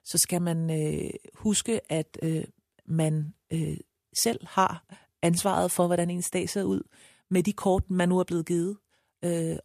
så skal man øh, huske, at øh, man øh, selv har ansvaret for, hvordan en dag ser ud, med de kort, man nu er blevet givet.